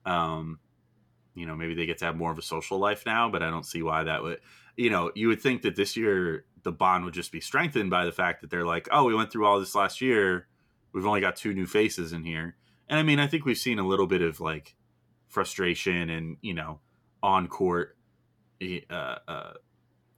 Um, you know, maybe they get to have more of a social life now. But I don't see why that would. You know, you would think that this year the bond would just be strengthened by the fact that they're like, oh, we went through all this last year. We've only got two new faces in here, and I mean, I think we've seen a little bit of like frustration and, you know, on court, uh,